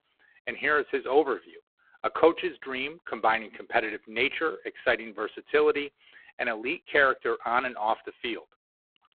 And here is his overview: a coach's dream, combining competitive nature, exciting versatility, and elite character on and off the field.